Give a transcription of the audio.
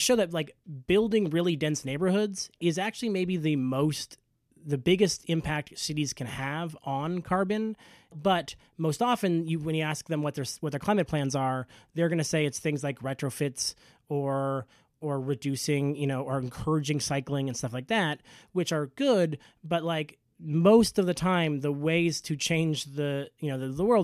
show that, like, building really dense neighborhoods is actually maybe the most the biggest impact cities can have on carbon but most often you, when you ask them what their, what their climate plans are they're going to say it's things like retrofits or or reducing you know or encouraging cycling and stuff like that which are good but like most of the time the ways to change the you know the, the